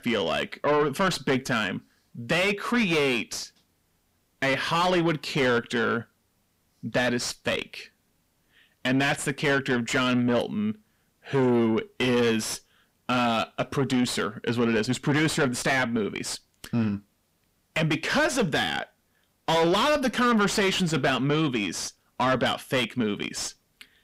feel like or first big time they create a hollywood character that is fake, and that's the character of John Milton, who is uh, a producer, is what it is, who's producer of the Stab movies, mm-hmm. and because of that, a lot of the conversations about movies are about fake movies,